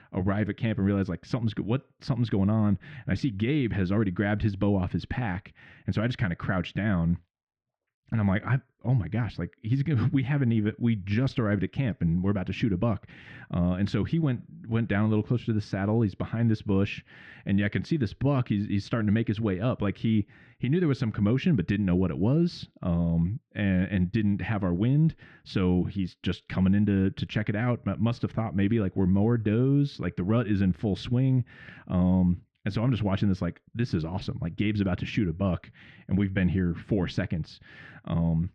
arrive at camp and realize like something's what something's going on, and I see Gabe has already grabbed his bow off his pack. And so I just kind of crouched down. And I'm like, I, oh my gosh, like he's going to, we haven't even, we just arrived at camp and we're about to shoot a buck. Uh, and so he went, went down a little closer to the saddle. He's behind this bush and I can see this buck. He's, he's starting to make his way up. Like he, he knew there was some commotion, but didn't know what it was. Um, and, and didn't have our wind. So he's just coming in to, to check it out, must've thought maybe like we're more does like the rut is in full swing. Um, and so i'm just watching this like this is awesome like gabe's about to shoot a buck and we've been here four seconds um,